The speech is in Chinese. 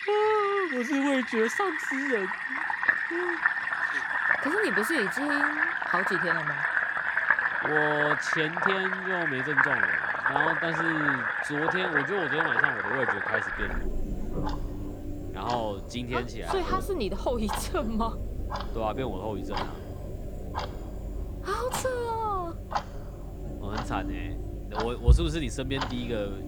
我是味觉丧失人 ，可是你不是已经好几天了吗？我前天就没症状了嘛，然后但是昨天我觉得我昨天晚上我的味觉开始变弱，然后今天起来、啊，所以他是你的后遗症吗？对啊，变我的后遗症啊，好扯、哦 oh, 惨啊、欸！我很惨呢，我我是不是你身边第一个